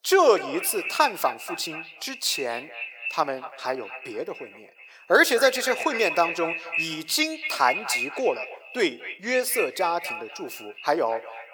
这一次探访父亲之前，他们还有别的会面，而且在这些会面当中已经谈及过了对约瑟家庭的祝福，还有。